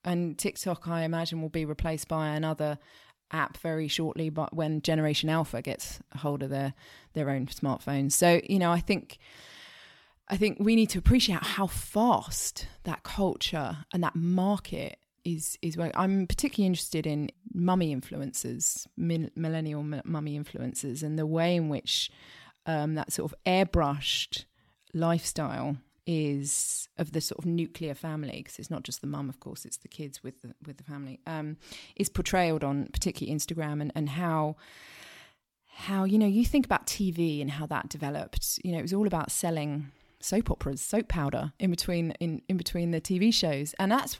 and TikTok, I imagine, will be replaced by another app very shortly. But when Generation Alpha gets a hold of their their own smartphones, so you know, I think, I think we need to appreciate how fast that culture and that market is is. Work. I'm particularly interested in mummy influencers, millennial mummy influencers, and the way in which um, that sort of airbrushed lifestyle is of the sort of nuclear family because it's not just the mum of course it's the kids with the, with the family um is portrayed on particularly instagram and, and how how you know you think about tv and how that developed you know it was all about selling soap operas soap powder in between in, in between the tv shows and that's